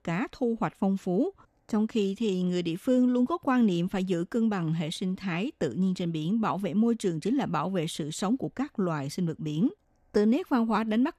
cá thu hoạch phong phú. Trong khi thì người địa phương luôn có quan niệm phải giữ cân bằng hệ sinh thái tự nhiên trên biển, bảo vệ môi trường chính là bảo vệ sự sống của các loài sinh vật biển. Từ nét văn hóa đánh bắt